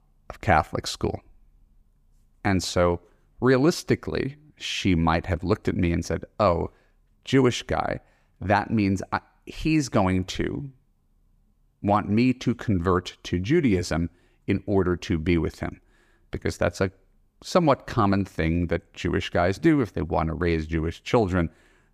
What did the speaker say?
of Catholic school, and so realistically, she might have looked at me and said, "Oh, Jewish guy. That means I, he's going to want me to convert to Judaism in order to be with him." Because that's a somewhat common thing that Jewish guys do. If they want to raise Jewish children,